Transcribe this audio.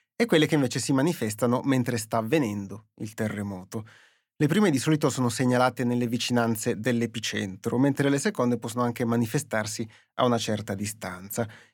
e quelle che invece si manifestano mentre sta avvenendo il terremoto. Le prime di solito sono segnalate nelle vicinanze dell'epicentro, mentre le seconde possono anche manifestarsi a una certa distanza.